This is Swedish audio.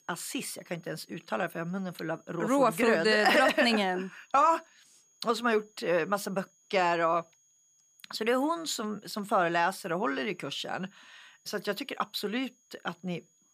Assis. jag kan inte ens uttala det för jag har munnen full av rå- råfrodsgröd. Råhforsdrottningen. ja, och som har gjort eh, massa böcker och så det är hon som, som föreläser och håller i kursen. Så att jag tycker absolut att ni,